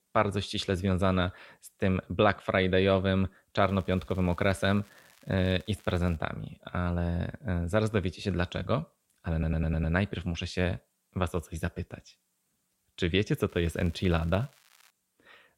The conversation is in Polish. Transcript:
bardzo ściśle związana z tym Black Friday'owym, czarno-piątkowym okresem i z prezentami. Ale zaraz dowiecie się dlaczego. Ale najpierw muszę się Was o coś zapytać. Czy wiecie, co to jest enchilada?